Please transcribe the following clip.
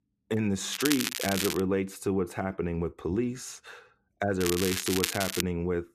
in the street, as it relates to what's happening with police, as it relates to what's happening with